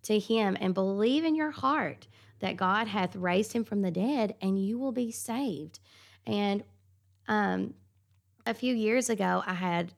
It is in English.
to Him and believe in your heart that God hath raised Him from the dead and you will be saved. And um, a few years ago, I had